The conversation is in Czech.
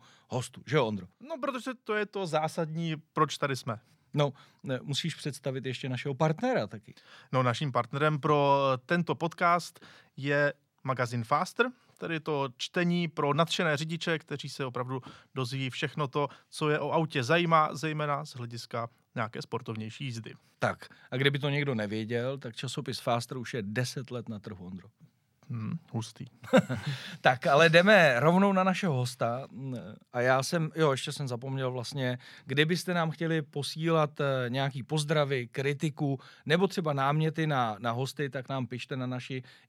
hostu, že Ondro? No, protože to je to zásadní, proč tady jsme. No, ne, musíš představit ještě našeho partnera taky. No, naším partnerem pro tento podcast je magazin Faster, tedy to čtení pro nadšené řidiče, kteří se opravdu dozví všechno to, co je o autě zajímá, zejména z hlediska nějaké sportovnější jízdy. Tak, a kdyby to někdo nevěděl, tak časopis Faster už je 10 let na trhu Ondro. Hmm. Hustý. tak, ale jdeme rovnou na našeho hosta. A já jsem, jo, ještě jsem zapomněl vlastně, kdybyste nám chtěli posílat nějaký pozdravy, kritiku nebo třeba náměty na, na hosty, tak nám pište na naši